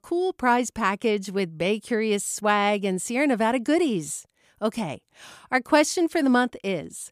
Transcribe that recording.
cool prize package with Bay Curious swag and Sierra Nevada goodies. Okay. Our question for the month is: